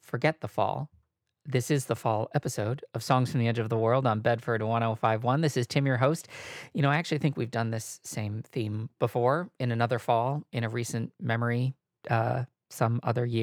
forget the fall this is the fall episode of songs from the edge of the world on bedford 1051 this is tim your host you know i actually think we've done this same theme before in another fall in a recent memory uh some other